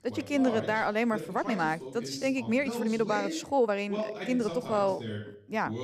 Dat je kinderen daar alleen maar verward mee maakt, dat is denk ik meer iets voor de middelbare school, waarin kinderen toch wel ja,